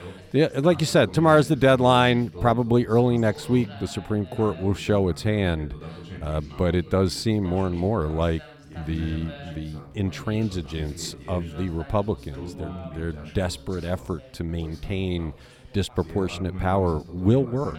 the, like you said tomorrow's the deadline probably early next week the supreme court will show its hand uh, but it does seem more and more like the the intransigence of the republicans their their desperate effort to maintain disproportionate power will